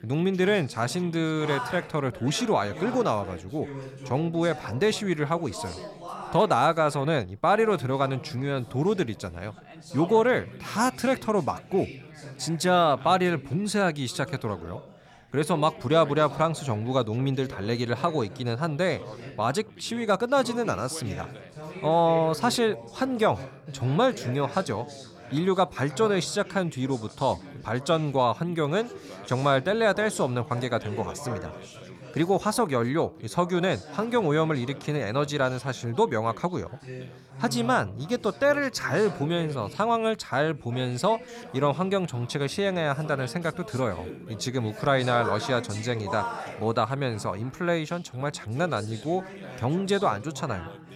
농민들은 자신들의 트랙터를 도시로 아예 끌고 나와가지고, 정부의 반대 시위를 하고 있어요. 더 나아가서는 이 파리로 들어가는 중요한 도로들 있잖아요. 요거를 다 트랙터로 막고, 진짜 파리를 봉쇄하기 시작했더라고요. 그래서 막 부랴부랴 프랑스 정부가 농민들 달래기를 하고 있기는 한데, 아직 시위가 끝나지는 않았습니다. 어, 사실 환경, 정말 중요하죠. 인류가 발전을 시작한 뒤로부터 발전과 환경은 정말 떼려야 뗄수 없는 관계가 된것 같습니다. 그리고 화석연료, 석유는 환경오염을 일으키는 에너지라는 사실도 명확하고요. 하지만 이게 또 때를 잘 보면서, 상황을 잘 보면서 이런 환경 정책을 시행해야 한다는 생각도 들어요. 지금 우크라이나, 러시아 전쟁이다, 뭐다 하면서 인플레이션 정말 장난 아니고 경제도 안 좋잖아요.